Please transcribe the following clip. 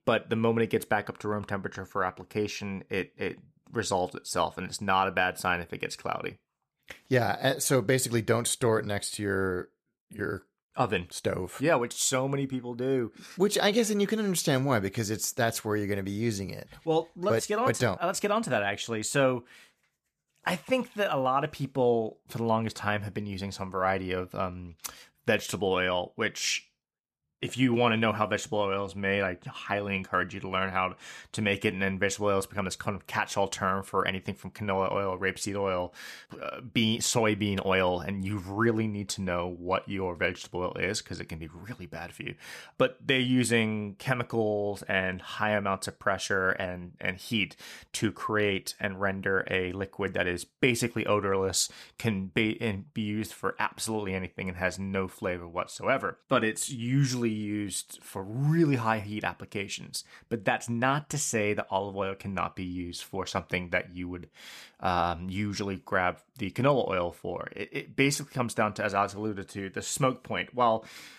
but the moment it gets back up to room temperature for application, it it resolves itself. and it's not a bad sign if it gets cloudy yeah so basically, don't store it next to your your oven stove, yeah, which so many people do, which I guess, and you can understand why because it's that's where you're gonna be using it well, let's but, get on to, to, th- let's get on to that actually so I think that a lot of people for the longest time have been using some variety of um, vegetable oil, which if you want to know how vegetable oil is made, I highly encourage you to learn how to make it. And then vegetable oils become this kind of catch all term for anything from canola oil, rapeseed oil, soybean oil. And you really need to know what your vegetable oil is because it can be really bad for you. But they're using chemicals and high amounts of pressure and, and heat to create and render a liquid that is basically odorless, can be, and be used for absolutely anything, and has no flavor whatsoever. But it's usually Used for really high heat applications, but that's not to say that olive oil cannot be used for something that you would um, usually grab the canola oil for. It, it basically comes down to, as I alluded to, the smoke point. While